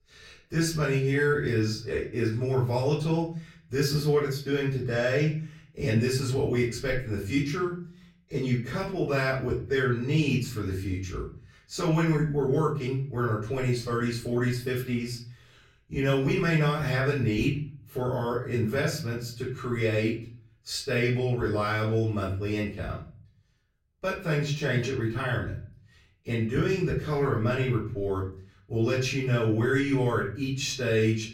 This money here is is more volatile. This is what it's doing today. And this is what we expect in the future. And you couple that with their needs for the future. So when we're, we're working, we're in our 20s, 30s, 40s, 50s, you know, we may not have a need. For our investments to create stable, reliable monthly income. But things change at retirement. And doing the color of money report will let you know where you are at each stage